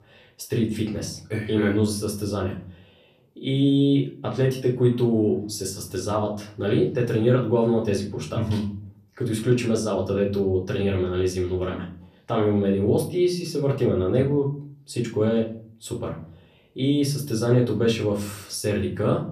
стрит фитнес, именно за състезания. И атлетите, които се състезават, нали, те тренират главно на тези площадки. Като изключиме залата, дето тренираме зимно време. Там имаме един лост и си се въртиме на него. Всичко е супер. И състезанието беше в Сердика.